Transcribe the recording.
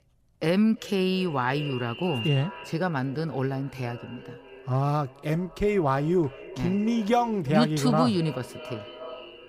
MKYU라고 예. 제가 만든 온라인 대학입니다. 아, MKYU. 김미경 예. 대학이구나. 유튜브 유니버시티.